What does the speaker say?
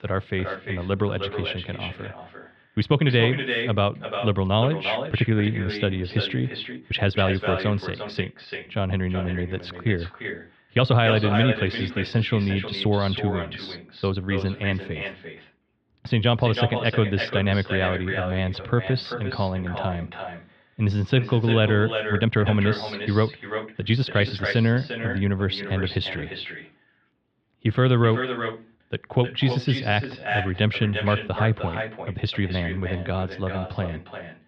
our faith and a liberal education can offer. We've spoken today about liberal knowledge, particularly in the study of history, which has value for its own sake. St. John Henry Newman made that clear. He also highlighted in many places the essential need to soar on two wings those of reason and faith. St. John Paul II echoed this dynamic reality of man's purpose and calling in time. In his encyclical letter, Redemptor Hominis, he wrote that Jesus Christ is the sinner of the universe and of history. He further wrote that, Jesus' act of redemption marked the high point of the history of man within God's loving plan.